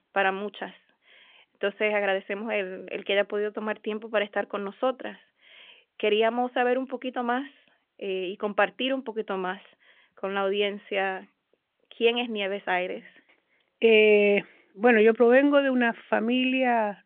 para muchas. Entonces agradecemos el, el que haya podido tomar tiempo para estar con nosotras. Queríamos saber un poquito más eh, y compartir un poquito más con la audiencia quién es Nieves Aires. Eh, bueno, yo provengo de una familia